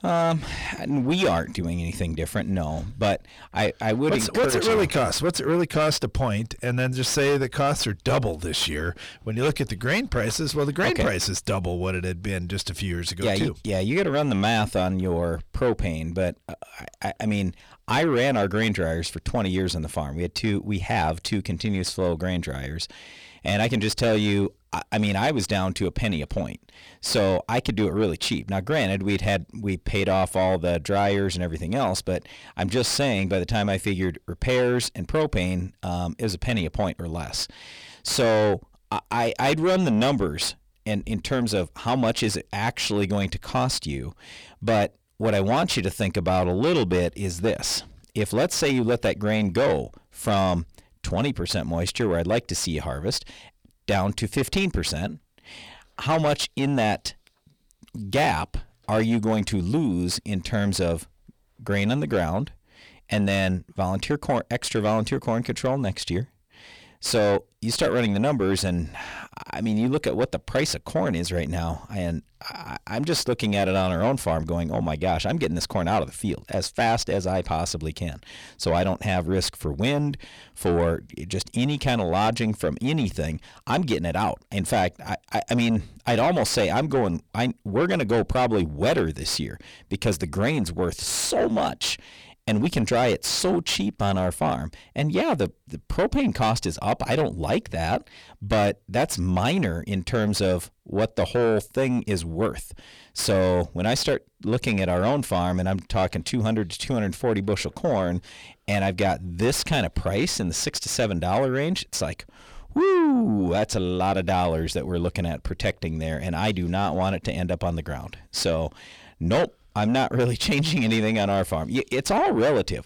Um, and we aren't doing anything different, no. But I, I would. What's, encourage what's it really you. cost? What's it really cost a And then just say that costs are double this year when you look at the grain prices. Well, the grain okay. prices double what it had been just a few years ago yeah, too. You, yeah, you got to run the math on your propane. But uh, I, I mean, I ran our grain dryers for 20 years on the farm. We had two. We have two continuous flow grain dryers, and I can just tell you. I mean I was down to a penny a point so I could do it really cheap now granted we'd had we paid off all the dryers and everything else but I'm just saying by the time I figured repairs and propane um, it was a penny a point or less so i I'd run the numbers and in, in terms of how much is it actually going to cost you but what I want you to think about a little bit is this if let's say you let that grain go from 20% moisture where I'd like to see you harvest Down to 15%. How much in that gap are you going to lose in terms of grain on the ground and then volunteer corn, extra volunteer corn control next year? So you start running the numbers, and I mean, you look at what the price of corn is right now, and I'm just looking at it on our own farm, going, "Oh my gosh, I'm getting this corn out of the field as fast as I possibly can, so I don't have risk for wind, for just any kind of lodging from anything. I'm getting it out. In fact, I, I, I mean, I'd almost say I'm going, I, we're gonna go probably wetter this year because the grain's worth so much and we can dry it so cheap on our farm and yeah the, the propane cost is up i don't like that but that's minor in terms of what the whole thing is worth so when i start looking at our own farm and i'm talking 200 to 240 bushel corn and i've got this kind of price in the six to seven dollar range it's like whoo that's a lot of dollars that we're looking at protecting there and i do not want it to end up on the ground so nope I'm not really changing anything on our farm. It's all